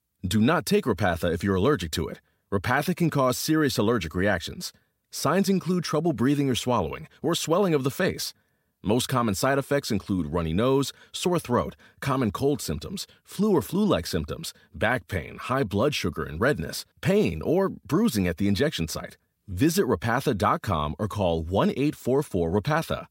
Do not take Repatha if you're allergic to it, Repatha can cause serious allergic reactions. Signs include trouble breathing or swallowing, or swelling of the face. Most common side effects include runny nose, sore throat, common cold symptoms, flu or flu like symptoms, back pain, high blood sugar and redness, pain, or bruising at the injection site. Visit rapatha.com or call 1 844 rapatha.